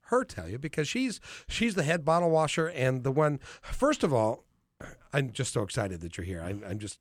her tell you because she's she's the head bottle washer and the one first of all. I'm just so excited that you're here. I'm, I'm just